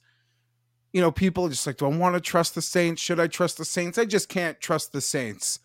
you know, people are just like, Do I want to trust the Saints? Should I trust the Saints? I just can't trust the Saints.